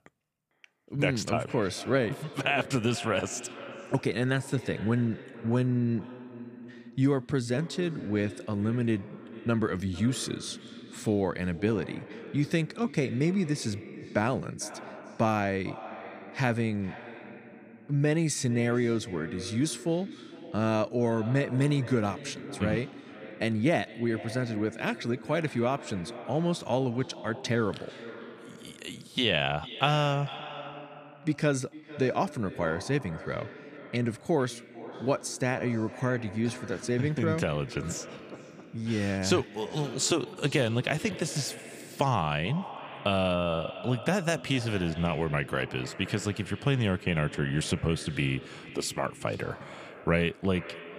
next mm, of time. Of course, right. After this rest. Okay, and that's the thing. When when you are presented with a limited number of uses for an ability, you think, "Okay, maybe this is balanced by Having many scenarios where it is useful, uh, or many good options, right? Mm -hmm. And yet, we are presented with actually quite a few options, almost all of which are terrible. Yeah, uh, because they often require a saving throw, and of course, what stat are you required to use for that saving throw? Intelligence. Yeah. So, so again, like I think this is fine uh like that that piece of it is not where my gripe is because like if you're playing the arcane archer you're supposed to be the smart fighter right like